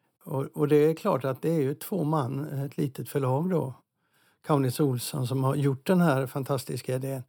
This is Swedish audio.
Och Det är klart att det är ju två man, ett litet förlag, då, Kaunis Olsson som har gjort den här fantastiska idén.